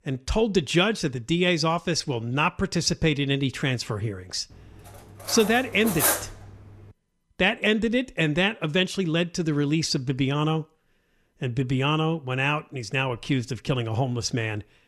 and told the judge that the DA's office will not participate in any transfer hearings. So that ended it. That ended it, and that eventually led to the release of Bibiano. And Bibiano went out, and he's now accused of killing a homeless man